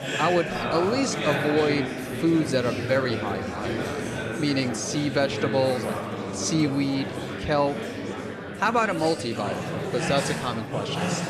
I would at least avoid foods that are very high in iodine, meaning sea vegetables like seaweed, kelp. How about a multivitamin? Because that's a common question.